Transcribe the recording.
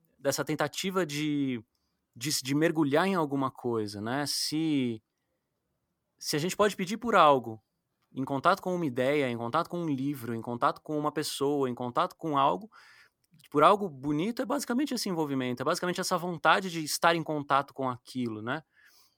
dessa tentativa de, de, de mergulhar em alguma coisa, né, se, se a gente pode pedir por algo em contato com uma ideia, em contato com um livro, em contato com uma pessoa, em contato com algo, por algo bonito é basicamente esse envolvimento, é basicamente essa vontade de estar em contato com aquilo. né?